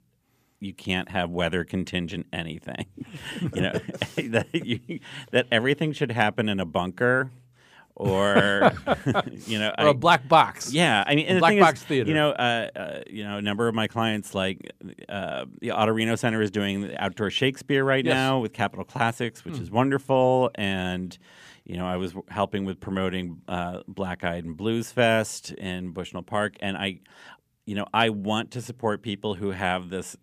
You can't have weather contingent anything. You know that you, that everything should happen in a bunker. or, you know, or I, a black box. Yeah. I mean, and the black thing box is, theater. You know, uh, uh, you know, a number of my clients, like uh, the Otterino Center, is doing the outdoor Shakespeare right yes. now with Capital Classics, which mm. is wonderful. And, you know, I was w- helping with promoting uh, Black Eyed and Blues Fest in Bushnell Park. And I, you know, I want to support people who have this